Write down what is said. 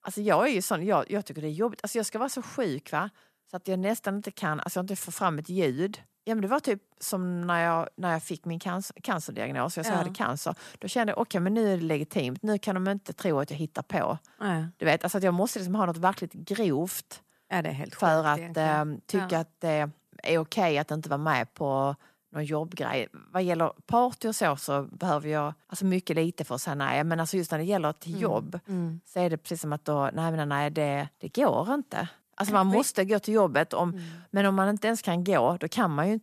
jag är ju sån, jag, jag tycker det är jobbigt. Alltså, jag ska vara så sjuk va, så att jag nästan inte kan, alltså jag inte får fram ett ljud. Ja, men det var typ som när jag, när jag fick min cancer, cancerdiagnos, jag sa jag hade cancer. Då kände jag, okej okay, nu är det legitimt, nu kan de inte tro att jag hittar på. Ja. Du vet, alltså att jag måste liksom ha något verkligt grovt för att tycka ja, att det är okej att, uh, ja. att, uh, är okay att inte vara med på någon jobbgrej. Vad gäller party och så, så behöver jag alltså mycket lite för att säga nej. Men alltså just när det gäller ett mm. jobb, mm. så är det precis som att, då, nej, nej, nej, nej, det, det går inte. Alltså man måste gå till jobbet. Om, mm. Men om man inte ens kan gå, då kan man ju